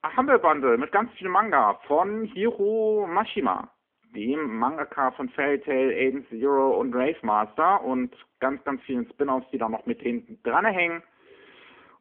Humble-Bundle mit ganz vielen Manga von Hiro Mashima, dem Mangaka von Fairy Tail, Aiden Zero und Rave Master und ganz, ganz vielen Spin-Offs, die da noch mit hinten dran hängen.